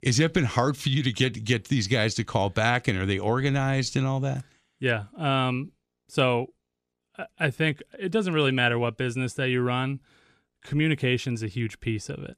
is it been hard for you to get get these guys to call back, and are they organized and all that? Yeah. Um, so, I think it doesn't really matter what business that you run. Communication is a huge piece of it,